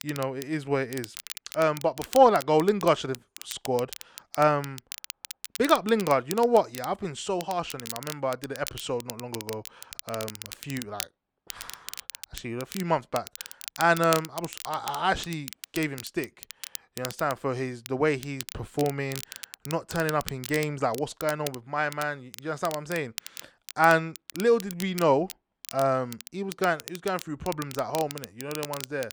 you know, it is where it is. Um, but before that goal, Lingard should have scored. Um, big up Lingard. You know what? Yeah, I've been so harsh on him. I remember I did an episode not long ago, um, a few like actually a few months back, and um, I was I, I actually. Gave him stick, you understand? For his the way he's performing, not turning up in games. Like what's going on with my man? You understand what I'm saying? And little did we know, um, he was going. He was going through problems at home, innit? You know, the ones there,